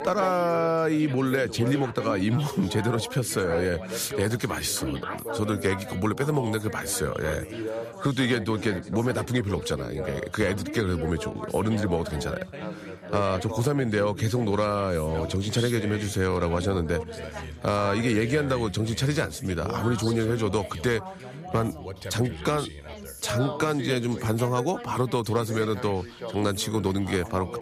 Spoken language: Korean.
몰래 젤리 먹다가 잇몸 제대로 씹혔어요. 예. 애들 께 맛있어. 저도 께 애기 거 몰래 뺏어 먹는데 그게 맛있어요. 예. 그도 이게 또 이렇게 몸에 나쁜 게 별로 없잖아. 그니까그 애들께 그래서 몸에 좋은, 어른들이 먹어도 괜찮아요. 아저고3인데요 계속 놀아요. 정신 차리게 좀 해주세요라고 하셨는데 아 이게 얘기한다고 정신 차리지 않습니다. 아무리 좋은 얘기를 해줘도 그때만 잠깐 잠깐 이제 좀 반성하고 바로 또돌아서면또 장난치고 노는 게 바로